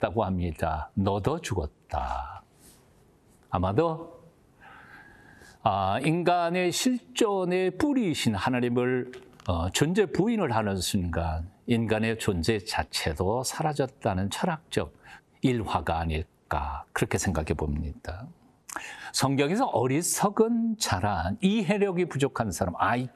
합니다 너도 죽었다 아마도 아, 인간의 실존의 뿌리이신 하나님을 어, 존재 부인을 하는 순간, 인간의 존재 자체도 사라졌다는 철학적 일화가 아닐까, 그렇게 생각해 봅니다. 성경에서 어리석은 자란, 이해력이 부족한 사람,